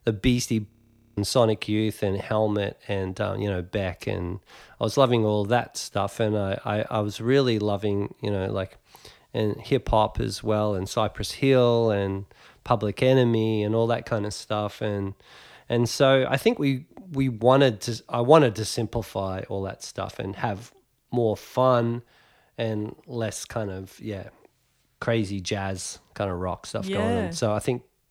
the beastie boys and sonic youth and helmet and uh, you know beck and i was loving all that stuff and I, I, I was really loving you know like and hip-hop as well and cypress hill and public enemy and all that kind of stuff and and so i think we we wanted to i wanted to simplify all that stuff and have more fun and less kind of yeah crazy jazz kind of rock stuff yeah. going on so i think